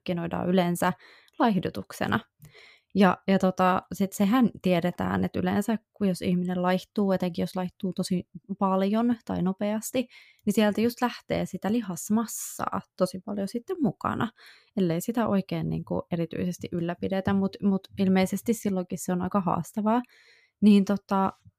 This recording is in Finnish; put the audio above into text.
yleensä laihdutuksena. Ja, ja tota, sit sehän tiedetään, että yleensä kun jos ihminen laihtuu, etenkin jos laihtuu tosi paljon tai nopeasti, niin sieltä just lähtee sitä lihasmassaa tosi paljon sitten mukana, ellei sitä oikein niin erityisesti ylläpidetä, mutta mut ilmeisesti silloinkin se on aika haastavaa. Niin tota,